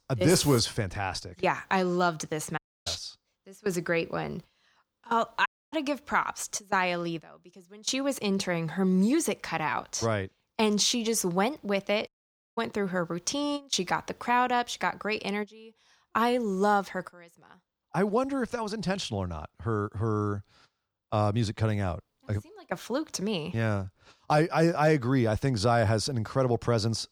this, this was fantastic. Yeah, I loved this match. Yes, this was a great one. Uh, gotta give props to Zaya Lee though, because when she was entering, her music cut out. Right. And she just went with it. went through her routine. She got the crowd up. She got great energy. I love her charisma. I wonder if that was intentional or not, her her uh, music cutting out. It seemed like a fluke to me. Yeah. I, I, I agree. I think Zaya has an incredible presence,